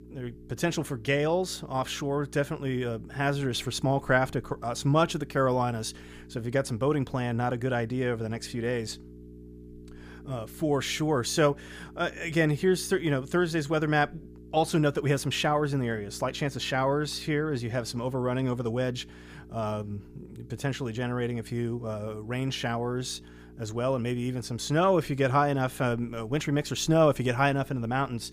there potential for gales offshore definitely uh, hazardous for small craft across much of the Carolinas so if you've got some boating plan not a good idea over the next few days. Uh, for sure so uh, again here's th- you know Thursday's weather map also note that we have some showers in the area slight chance of showers here as you have some overrunning over the wedge um, potentially generating a few uh, rain showers as well and maybe even some snow if you get high enough um, a wintry mix or snow if you get high enough into the mountains